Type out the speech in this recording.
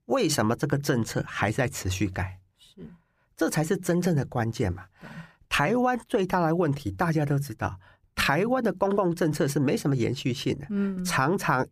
嗯，为什么这个政策还在持续改？是，这才是真正的关键嘛。台湾最大的问题大家都知道，台湾的公共政策是没什么延续性的，嗯、常常